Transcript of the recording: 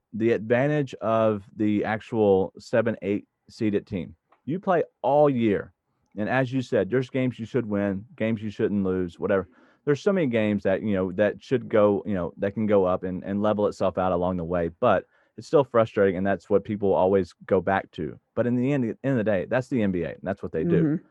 the advantage of the actual seven, eight seeded team. You play all year. And as you said, there's games you should win, games you shouldn't lose, whatever. There's so many games that, you know, that should go, you know, that can go up and, and level itself out along the way. But it's still frustrating. And that's what people always go back to. But in the end, the end of the day, that's the NBA. that's what they do.